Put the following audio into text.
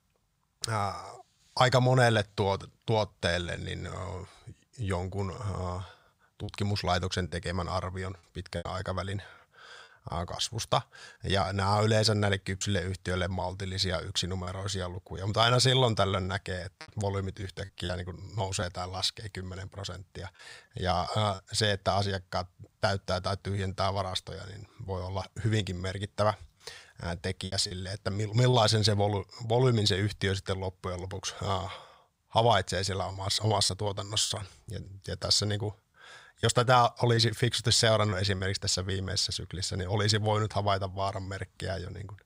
äh, aika monelle tuot- tuotteelle niin, äh, jonkun äh, tutkimuslaitoksen tekemän arvion pitkän aikavälin kasvusta ja nämä on yleensä näille kypsille yhtiöille maltillisia yksinumeroisia lukuja, mutta aina silloin tällöin näkee, että volyymit yhtäkkiä niin nousee tai laskee 10 prosenttia ja se, että asiakkaat täyttää tai tyhjentää varastoja, niin voi olla hyvinkin merkittävä tekijä sille, että millaisen se volyymin se yhtiö sitten loppujen lopuksi havaitsee siellä omassa, omassa tuotannossaan ja, ja tässä niin kuin jos tätä olisi fiksusti seurannut esimerkiksi tässä viimeisessä syklissä, niin olisi voinut havaita vaaranmerkkiä jo niin kuin,